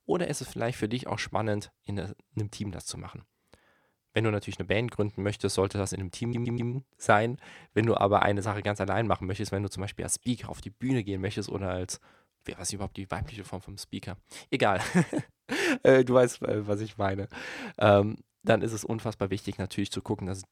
oder ist es vielleicht für dich auch spannend, in einem Team das zu machen? Wenn du natürlich eine Band gründen möchtest, sollte das in einem Team sein. Wenn du aber eine Sache ganz allein machen möchtest, wenn du zum Beispiel als Speaker auf die Bühne gehen möchtest oder als, wer weiß überhaupt, die weibliche Form vom Speaker, egal, du weißt, was ich meine, dann ist es unfassbar wichtig, natürlich zu gucken, dass